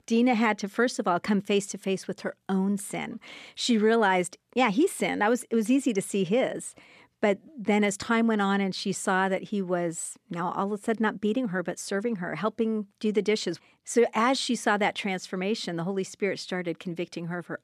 dina had to first of all come face to face with her own sin she realized yeah he sinned i was it was easy to see his but then as time went on and she saw that he was now all of a sudden not beating her but serving her helping do the dishes so as she saw that transformation the holy spirit started convicting her of her